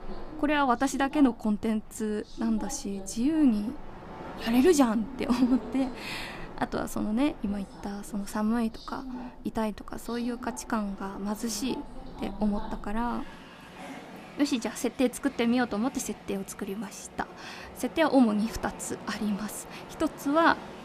これは私だけのコンテンツなんだし、自由にやれるじゃんって思って、あとはそのね、今言った、その寒いとか、痛いとか、そういう価値観が貧しいって思ったから、よし、じゃあ設定作ってみようと思って設定を作りました。設定は主に2つあります。1つは